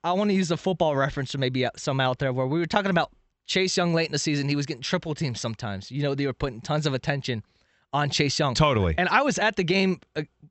I want to use a football reference or maybe some out there where we were talking about Chase Young late in the season. He was getting triple teams sometimes. You know, they were putting tons of attention on Chase Young. Totally. And I was at the game